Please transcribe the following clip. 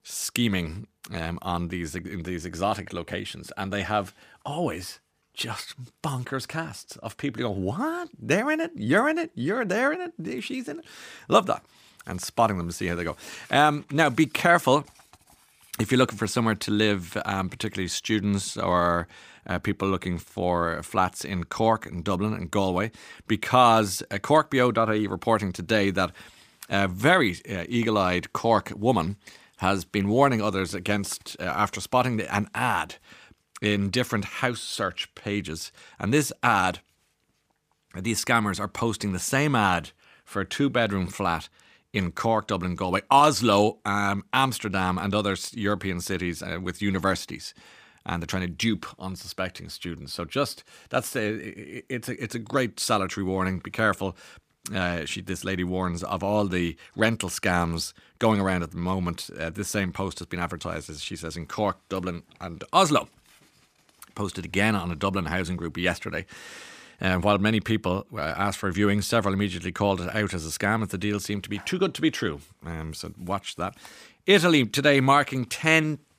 scheming um, on these these exotic locations, and they have always just bonkers casts of people. You go, what? They're in it. You're in it. You're there in it. She's in it. Love that, and spotting them to see how they go. Um, now, be careful if you're looking for somewhere to live, um, particularly students or. Uh, people looking for flats in Cork and Dublin and Galway, because uh, Corkbo.ie reporting today that a very uh, eagle-eyed Cork woman has been warning others against uh, after spotting the, an ad in different house search pages. And this ad, these scammers are posting the same ad for a two-bedroom flat in Cork, Dublin, Galway, Oslo, um, Amsterdam, and other European cities uh, with universities. And they're trying to dupe unsuspecting students. So just that's it's a it's a great salutary warning. Be careful. Uh, she this lady warns of all the rental scams going around at the moment. Uh, this same post has been advertised as she says in Cork, Dublin, and Oslo. Posted again on a Dublin housing group yesterday. And uh, while many people asked for a viewing, several immediately called it out as a scam. If the deal seemed to be too good to be true, um, so watch that. Italy today marking ten.